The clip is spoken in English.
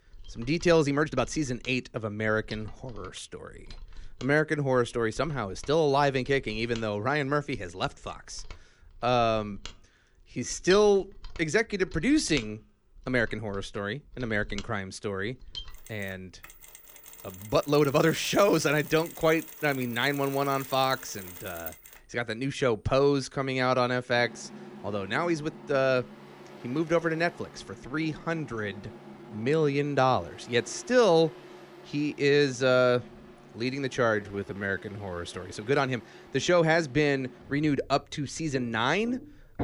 some details emerged about season eight of American Horror Story. American Horror Story somehow is still alive and kicking, even though Ryan Murphy has left Fox. Um, he's still executive producing American Horror Story, an American Crime Story, and a buttload of other shows that I don't quite. I mean, 911 on Fox, and uh, he's got the new show Pose coming out on FX. Although now he's with. Uh, he moved over to Netflix for $300 million. Yet still, he is. Uh, Leading the charge with American Horror Story, so good on him. The show has been renewed up to season nine.